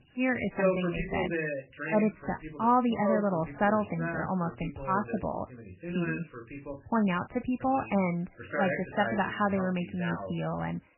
here is something they said but it's the all the other little subtle things that are almost impossible to point out to people and like the stuff about how they were making you feel and